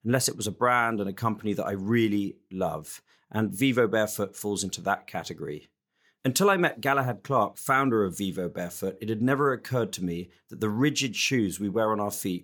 unless it was a brand and a company that I really love. And Vivo Barefoot falls into that category. Until I met Galahad Clark, founder of Vivo Barefoot, it had never occurred to me that the rigid shoes we wear on our feet